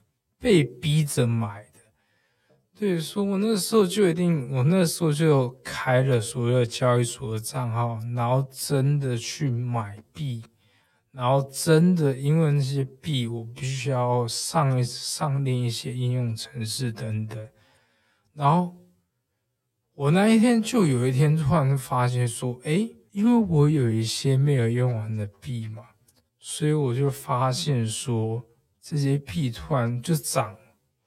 被逼着买的。对，所以我那时候就一定，我那时候就开了所有交易所的账号，然后真的去买币，然后真的因为那些币，我必须要上一上链一些应用城市等等。然后我那一天就有一天突然发现说，哎，因为我有一些没有用完的币嘛，所以我就发现说这些币突然就涨